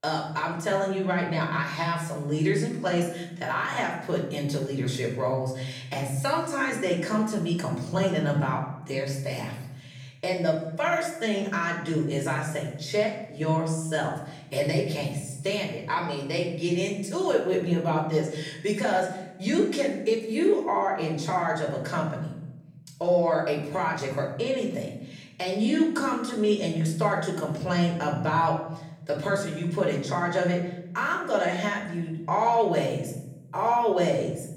up. I'm telling you right now, I have some leaders in place that I have put into leadership roles, and sometimes they come to me complaining about their staff. And the first thing I do is I say, check yourself. And they can't stand it. I mean, they get into it with me about this because you can, if you are in charge of a company or a project or anything, and you come to me and you start to complain about the person you put in charge of it, I'm gonna have you always, always